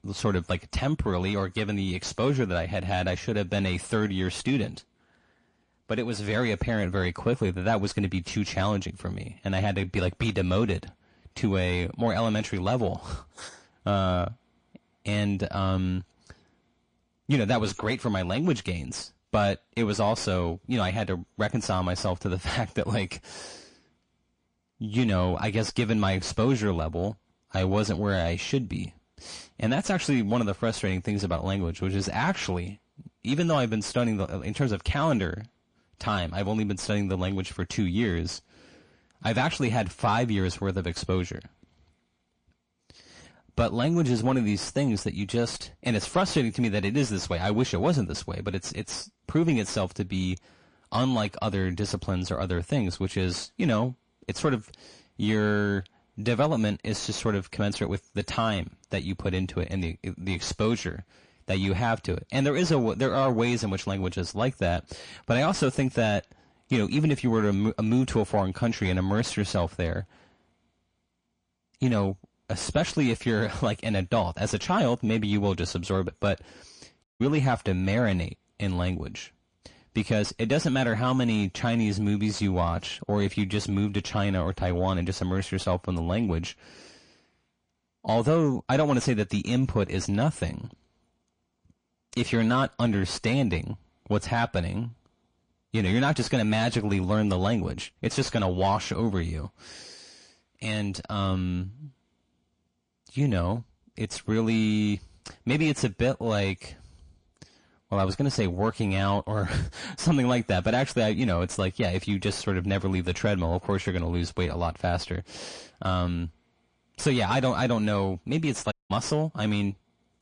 sort of like temporarily, or given the exposure that I had had, I should have been a third year student. But it was very apparent very quickly that that was going to be too challenging for me, and I had to be like be demoted to a more elementary level. Uh, and um, you know, that was great for my language gains, but it was also, you know, I had to reconcile myself to the fact that, like, you know, I guess given my exposure level, I wasn't where I should be. And that's actually one of the frustrating things about language, which is actually, even though I've been studying the, in terms of calendar time, I've only been studying the language for two years, I've actually had five years worth of exposure. But language is one of these things that you just—and it's frustrating to me that it is this way. I wish it wasn't this way, but it's—it's it's proving itself to be unlike other disciplines or other things. Which is, you know, it's sort of your development is just sort of commensurate with the time that you put into it and the, the exposure that you have to it. And there is a there are ways in which language is like that. But I also think that you know, even if you were to move to a foreign country and immerse yourself there, you know. Especially if you're like an adult. As a child, maybe you will just absorb it, but really have to marinate in language because it doesn't matter how many Chinese movies you watch or if you just move to China or Taiwan and just immerse yourself in the language. Although I don't want to say that the input is nothing, if you're not understanding what's happening, you know, you're not just going to magically learn the language, it's just going to wash over you. And, um, you know, it's really maybe it's a bit like. Well, I was gonna say working out or something like that, but actually, I you know it's like yeah, if you just sort of never leave the treadmill, of course you're gonna lose weight a lot faster. Um, so yeah, I don't I don't know. Maybe it's like muscle. I mean,